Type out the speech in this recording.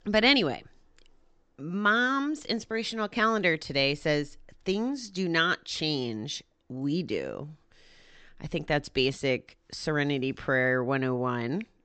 But anyway, mom's inspirational calendar today says things do not change, we do i think that's basic serenity prayer 101